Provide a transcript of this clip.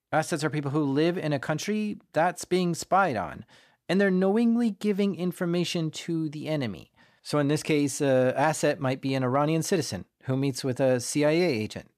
Assets are people who live in a country that's being spied on, and they're knowingly giving information to the enemy. So, in this case, an uh, asset might be an Iranian citizen who meets with a CIA agent